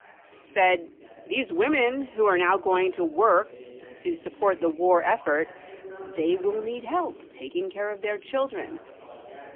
said, These women who are now going to work to support the war effort, they will need help taking care of their children.